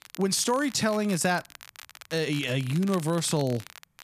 when storytelling is at a, a universal